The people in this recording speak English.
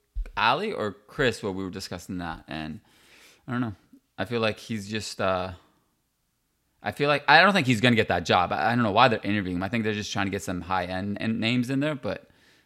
Ali or Chris where we were discussing that. And I don't know. I feel like he's just, uh, I feel like, I don't think he's going to get that job. I, I don't know why they're interviewing him. I think they're just trying to get some high end, end names in there. But